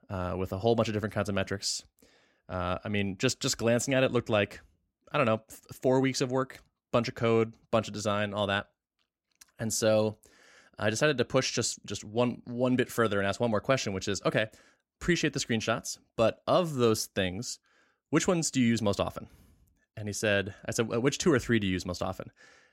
uh, with a whole bunch of different kinds of metrics. Uh, I mean, just, just glancing at it looked like I don't know four weeks of work, bunch of code, bunch of design, all that. And so I decided to push just just one one bit further and ask one more question, which is okay. Appreciate the screenshots, but of those things, which ones do you use most often? And he said, "I said which two or three do you use most often?"